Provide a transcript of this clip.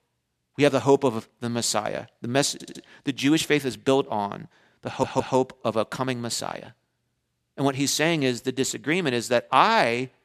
we have the hope of the Messiah. The, mess- the Jewish faith is built on the hope of a coming Messiah. And what he's saying is the disagreement is that I